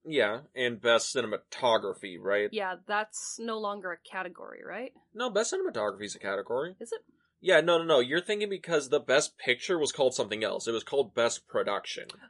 Yeah, and best cinematography, right? Yeah, that's no longer a category, right? No, best cinematography is a category. Is it? Yeah, no, no, no. You're thinking because the best picture was called something else. It was called best production.